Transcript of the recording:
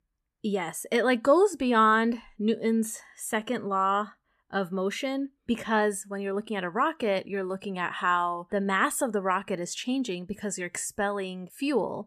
yes it like goes beyond newton's second law Of motion because when you're looking at a rocket, you're looking at how the mass of the rocket is changing because you're expelling fuel.